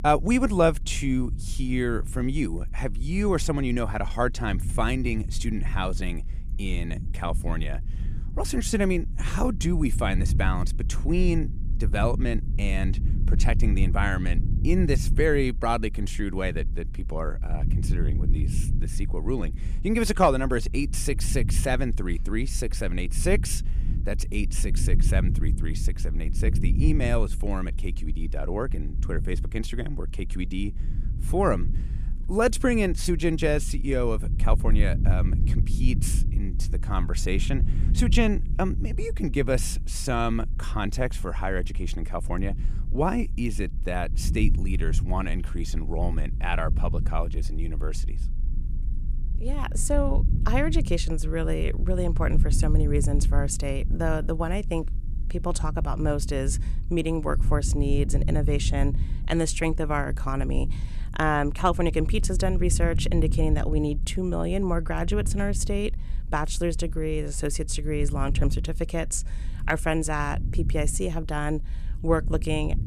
Uh, we would love to hear from you. Have you or someone you know had a hard time finding student housing? In California. We're also interested, I mean, how do we find this balance between development and protecting the environment in this very broadly construed way that, that people are uh, considering with these the sequel ruling? You can give us a call. The number is 733 6786 That's 8667336786. The email is forum at kqed.org and Twitter, Facebook, Instagram, or KQED forum. Let's bring in Sujin Jez, CEO of California um, Competes, into the conversation. Sujin, um, maybe you can give us some context for higher education in California. Why is it that state leaders want to increase enrollment at our public colleges and universities? Yeah, so higher education is really, really important for so many reasons for our state. The the one I think. People talk about most is meeting workforce needs and innovation and the strength of our economy. Um, California Competes has done research indicating that we need two million more graduates in our state: bachelor's degrees, associates degrees, long-term certificates. Our friends at PPIC have done work looking